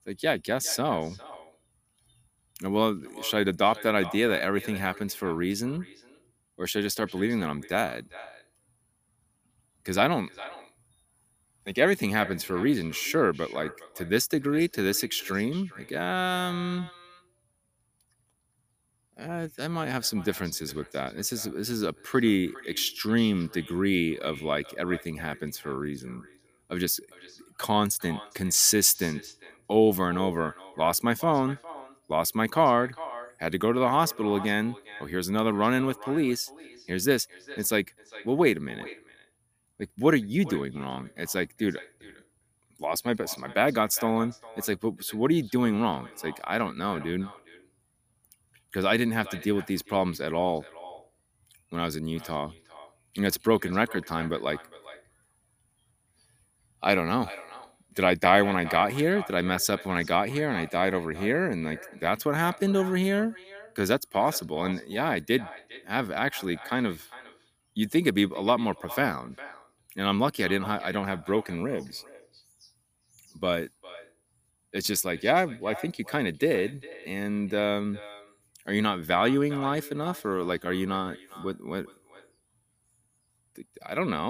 like, yeah, I guess so. And well, should I adopt that idea that everything happens for a reason, or should I just start believing that I'm dead? Because I don't think like, everything happens for a reason, sure, but like to this degree, to this extreme, like, um. Uh, I might have some differences with that. This is this is a pretty extreme degree of like everything happens for a reason, of just constant, consistent, over and over. Lost my phone, lost my card, had to go to the hospital again. Oh, here's another run-in with police. Here's this. It's like, well, wait a minute. Like, what are you doing wrong? It's like, dude, lost my best. So my bag got stolen. It's like, so what are you doing wrong? It's like, I don't know, dude. Because I didn't have to deal with these problems at all when I was in Utah. And it's broken record time, but like, I don't know. Did I die when I got here? Did I mess up when I got here and I died over here? And like, that's what happened over here? Because that's possible. And yeah, I did have actually kind of, you'd think it'd be a lot more profound. And I'm lucky I didn't have, I don't have broken ribs. But it's just like, yeah, well, I, I think you kind of did. And, um, are you not valuing life enough, or like, are you not what what? I don't